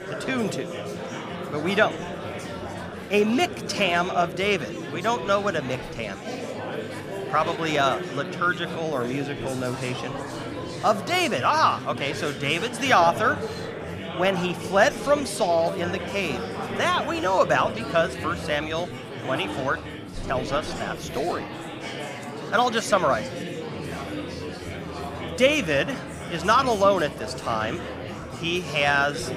the tune to but we don't a miktam of david we don't know what a miktam is probably a liturgical or musical notation of david ah okay so david's the author when he fled from Saul in the cave. That we know about because 1 Samuel 24 tells us that story. And I'll just summarize it David is not alone at this time, he has